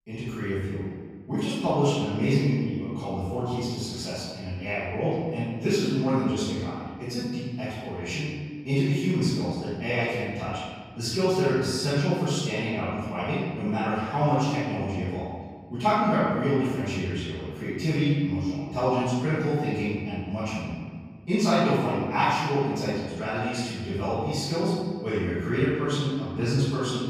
into creative fuel? We've just published an amazing new ebook called The Four Keys to Success in an AI World. And this is more than just a guide. It's a deep exploration into the human skills that AI can't touch, the skills that are essential for standing out and thriving, no matter how much technology evolves. We're talking about real differentiators here, like creativity, emotional intelligence, critical thinking, and much more. Inside, you'll find actionable insights and strategies to develop these skills, whether you're a creative person, a business person,